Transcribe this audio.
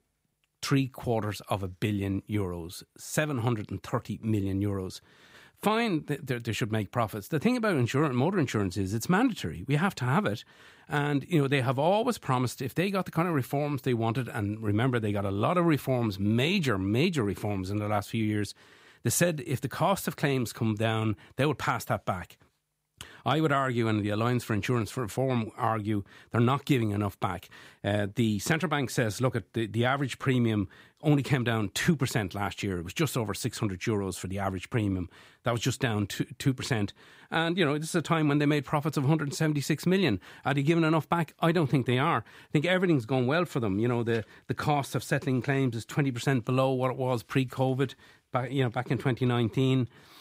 Three quarters of a billion euros, 730 million euros. Fine, they, they should make profits. The thing about insurance, motor insurance, is it's mandatory. We have to have it. And, you know, they have always promised if they got the kind of reforms they wanted, and remember they got a lot of reforms, major, major reforms in the last few years. They said if the cost of claims come down, they would pass that back. I would argue, and the Alliance for Insurance for Reform argue, they're not giving enough back. Uh, the central bank says, look, at the, the average premium only came down 2% last year. It was just over 600 euros for the average premium. That was just down 2%. And, you know, this is a time when they made profits of 176 million. Are they giving enough back? I don't think they are. I think everything's going well for them. You know, the, the cost of settling claims is 20% below what it was pre-COVID. You know, back in